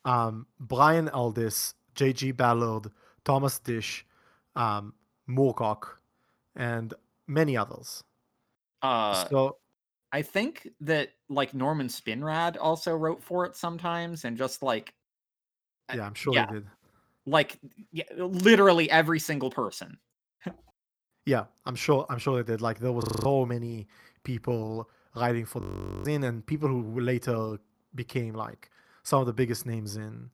Brian Aldiss, J.G. Ballard thomas dish um, moorcock and many others uh, so i think that like norman spinrad also wrote for it sometimes and just like yeah i'm sure yeah, they did. like yeah, literally every single person yeah i'm sure i'm sure they did like there were so many people writing for magazine and people who later became like some of the biggest names in